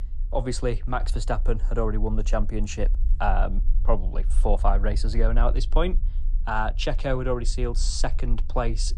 obviously max verstappen had already won the championship um, probably four or five races ago now at this point uh, checo had already sealed second place